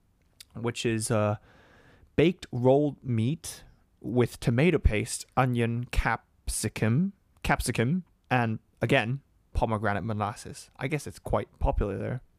which is uh, baked rolled meat with tomato paste onion capsicum capsicum and again pomegranate molasses i guess it's quite popular there mm.